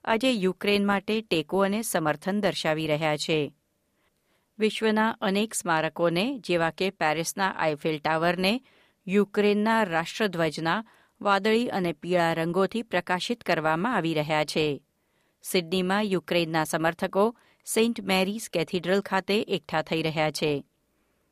આજે યુક્રેન માટે ટેકો અને સમર્થન દર્શાવી રહ્યા છે વિશ્વના અનેક સ્મારકોને જેવા કે પેરિસના આઇફેલ ટાવરને યુક્રેનના રાષ્ટ્રધ્વજના વાદળી અને પીળા રંગોથી પ્રકાશિત કરવામાં આવી રહ્યા છે સિડનીમાં યુક્રેનના સમર્થકો સેન્ટ મેરીઝ કેથીડ્રલ ખાતે એકઠા થઈ રહ્યા છે